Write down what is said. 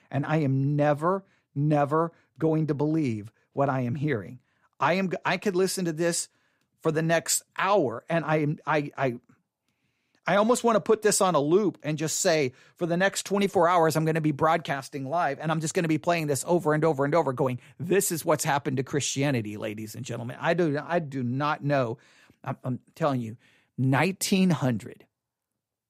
and I am never, never going to believe what I am hearing. I am—I could listen to this for the next hour, and I am—I—I. I, I almost want to put this on a loop and just say for the next 24 hours, I'm going to be broadcasting live and I'm just going to be playing this over and over and over, going, This is what's happened to Christianity, ladies and gentlemen. I do, I do not know. I'm telling you, 1900,